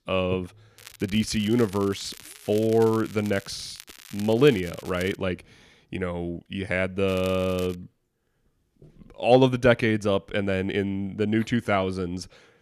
of the DC universe for the next millennia. Right? Like, you know, you had the all of the decades up, and then in the new two thousands